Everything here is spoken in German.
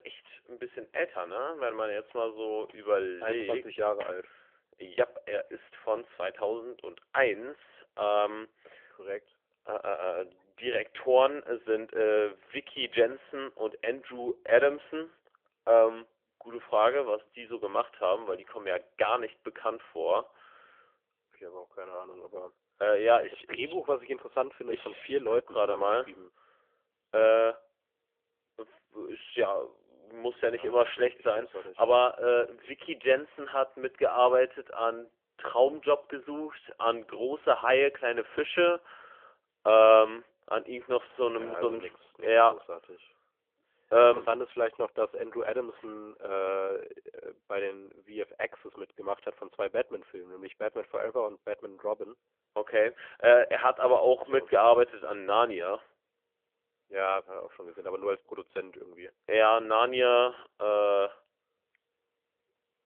echt ein bisschen älter, ne? Wenn man jetzt mal so überlegt. 21 Jahre alt. Ja, er ist von 2001. Ähm, Korrekt. Äh, äh, Direktoren sind äh, Vicky Jensen und Andrew Adamson. Ähm, Gute Frage, was die so gemacht haben, weil die kommen ja gar nicht bekannt vor. Ich habe auch keine Ahnung, aber äh, ja, ich, das Drehbuch, was ich interessant finde, ich, ist von vier ich, Leuten gerade haben mal. Geschrieben. Äh, ich, ja, muss ja nicht ja, immer schlecht sein. Großartig. Aber äh, Vicky Jensen hat mitgearbeitet an Traumjob gesucht, an große Haie, kleine Fische, ähm, an irgend noch so einem. Ja. So also nix, Interessant ist vielleicht noch, dass Andrew Adamson äh, bei den VFXs mitgemacht hat von zwei Batman-Filmen, nämlich Batman Forever und Batman and Robin. Okay. Äh, er hat aber auch also. mitgearbeitet an Narnia. Ja, hab ich auch schon gesehen, aber nur als Produzent irgendwie. Ja, Narnia äh,